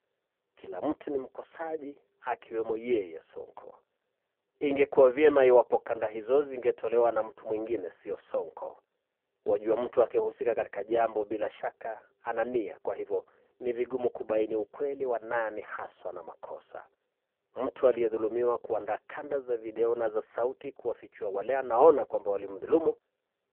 kila mtu ni mkosaji akiwemo yeye sonko ingekuwa vyema iwapo kanda hizo zingetolewa na mtu mwingine siyo sonko wajua mtu akihusika katika jambo bila shaka anania kwa hivyo ni vigumu kubaini ukweli wa nane haswa na makosa mtu aliyedhulumiwa kuandaa kanda za video na za sauti kuwafichia wale anaona kwamba walimdhulumu